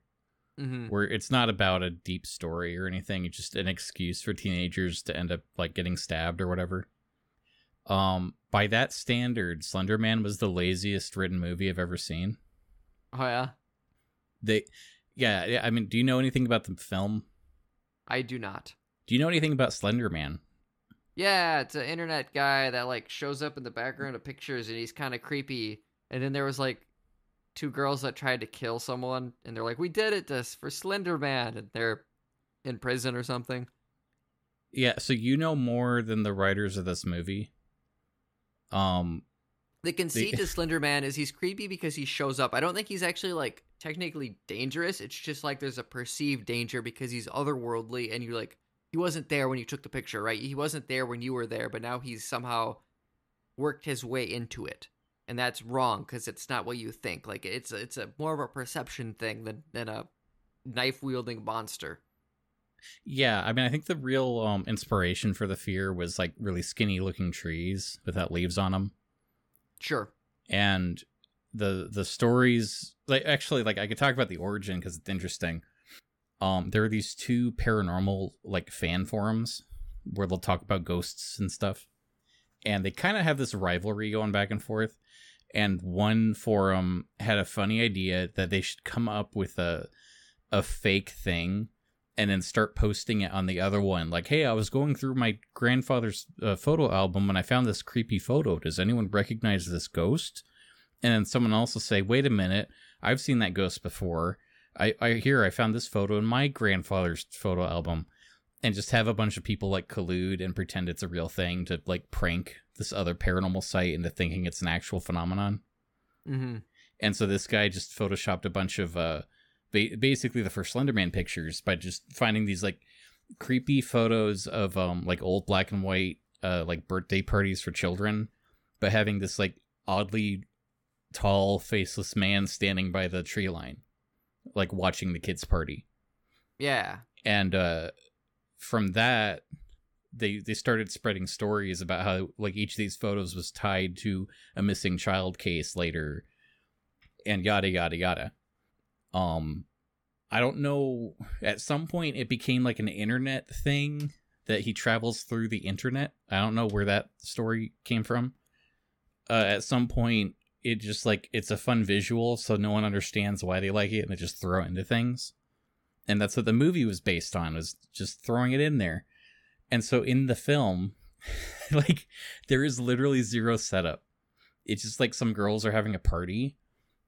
Mm-hmm. Where it's not about a deep story or anything, it's just an excuse for teenagers to end up like getting stabbed or whatever. Um, by that standard, Slender Man was the laziest written movie I've ever seen. Oh yeah, they, yeah. I mean, do you know anything about the film? I do not. Do you know anything about Slender Man? Yeah, it's an internet guy that like shows up in the background of pictures, and he's kind of creepy. And then there was like two girls that tried to kill someone and they're like we did it this for slender man and they're in prison or something yeah so you know more than the writers of this movie um they can see the conceit of slender man is he's creepy because he shows up i don't think he's actually like technically dangerous it's just like there's a perceived danger because he's otherworldly and you're like he wasn't there when you took the picture right he wasn't there when you were there but now he's somehow worked his way into it and that's wrong because it's not what you think. Like it's a, it's a more of a perception thing than, than a knife wielding monster. Yeah, I mean, I think the real um, inspiration for the fear was like really skinny looking trees without leaves on them. Sure. And the the stories like actually like I could talk about the origin because it's interesting. Um, there are these two paranormal like fan forums where they'll talk about ghosts and stuff. And they kind of have this rivalry going back and forth. And one forum had a funny idea that they should come up with a, a fake thing and then start posting it on the other one. Like, hey, I was going through my grandfather's uh, photo album and I found this creepy photo. Does anyone recognize this ghost? And then someone else will say, wait a minute, I've seen that ghost before. I, I hear I found this photo in my grandfather's photo album. And just have a bunch of people, like, collude and pretend it's a real thing to, like, prank this other paranormal site into thinking it's an actual phenomenon. hmm And so this guy just photoshopped a bunch of, uh, ba- basically the first Slender Man pictures by just finding these, like, creepy photos of, um, like, old black and white, uh, like, birthday parties for children. But having this, like, oddly tall, faceless man standing by the tree line. Like, watching the kids party. Yeah. And, uh... From that, they they started spreading stories about how like each of these photos was tied to a missing child case later, and yada yada yada. Um, I don't know. At some point, it became like an internet thing that he travels through the internet. I don't know where that story came from. Uh, at some point, it just like it's a fun visual, so no one understands why they like it, and they just throw it into things and that's what the movie was based on was just throwing it in there and so in the film like there is literally zero setup it's just like some girls are having a party